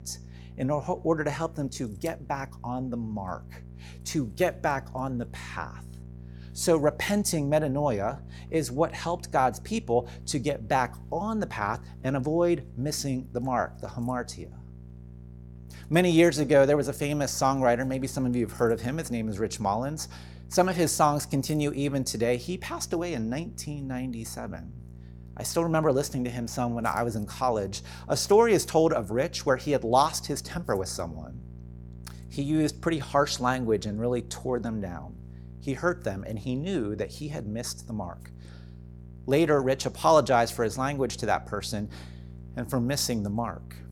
In order to help them to get back on the mark, to get back on the path. So, repenting metanoia is what helped God's people to get back on the path and avoid missing the mark, the hamartia. Many years ago, there was a famous songwriter, maybe some of you have heard of him, his name is Rich Mullins. Some of his songs continue even today. He passed away in 1997. I still remember listening to him some when I was in college. A story is told of Rich where he had lost his temper with someone. He used pretty harsh language and really tore them down. He hurt them and he knew that he had missed the mark. Later, Rich apologized for his language to that person and for missing the mark.